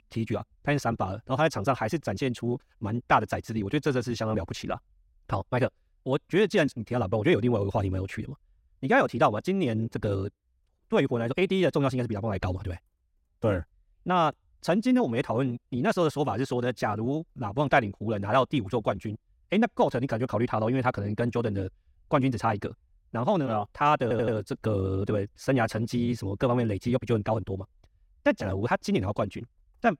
提一句啊，他在三八二，然后他在场上还是展现出蛮大的宰制力，我觉得这这是相当了不起了、啊。好，麦克，我觉得既然你提到老崩，我觉得有另外一个话题蛮有趣的嘛。你刚刚有提到嘛，今年这个对于湖人来说，AD 的重要性应该是比拉崩来高嘛，对不对？对，那。曾经呢，我们也讨论你那时候的说法是说呢，假如哪棒带领湖人拿到第五座冠军，诶，那 Gort 你可能就考虑他喽，因为他可能跟 Jordan 的冠军只差一个，然后呢，他的这个对不对，生涯成绩什么各方面累积又比 Jordan 高很多嘛。但讲如他，今年拿到冠军，但